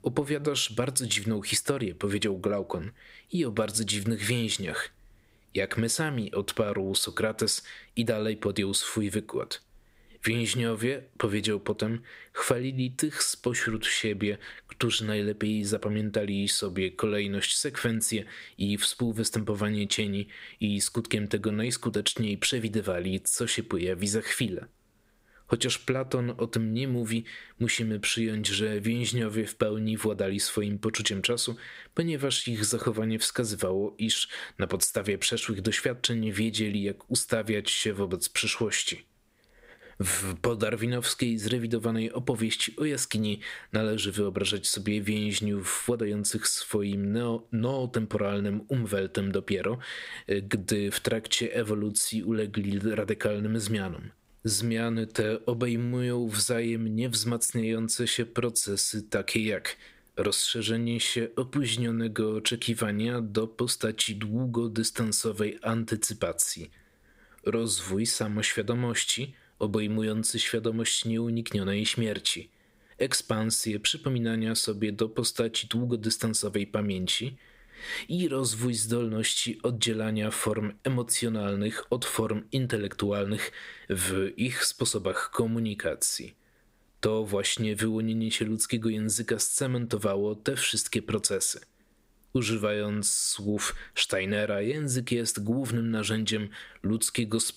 Opowiadasz bardzo dziwną historię, powiedział Glaukon, i o bardzo dziwnych więźniach. Jak my sami odparł Sokrates i dalej podjął swój wykład. Więźniowie, powiedział potem, chwalili tych spośród siebie, którzy najlepiej zapamiętali sobie kolejność sekwencje i współwystępowanie cieni, i skutkiem tego najskuteczniej przewidywali, co się pojawi za chwilę. Chociaż Platon o tym nie mówi, Musimy przyjąć, że więźniowie w pełni władali swoim poczuciem czasu, ponieważ ich zachowanie wskazywało, iż na podstawie przeszłych doświadczeń wiedzieli, jak ustawiać się wobec przyszłości. W podarwinowskiej zrewidowanej opowieści o jaskini należy wyobrażać sobie więźniów władających swoim neotemporalnym umweltem dopiero, gdy w trakcie ewolucji ulegli radykalnym zmianom. Zmiany te obejmują wzajemnie wzmacniające się procesy, takie jak rozszerzenie się opóźnionego oczekiwania do postaci długodystansowej antycypacji, rozwój samoświadomości obejmujący świadomość nieuniknionej śmierci, ekspansję przypominania sobie do postaci długodystansowej pamięci i rozwój zdolności oddzielania form emocjonalnych od form intelektualnych w ich sposobach komunikacji. To właśnie wyłonienie się ludzkiego języka scementowało te wszystkie procesy. Używając słów Steinera, język jest głównym narzędziem ludzkiego